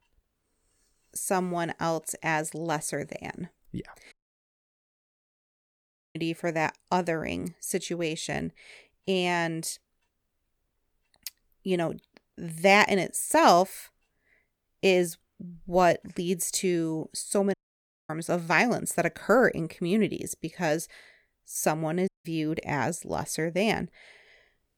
someone else as lesser than yeah opportunity for that othering situation and you know that in itself is what leads to so many forms of violence that occur in communities because someone is viewed as lesser than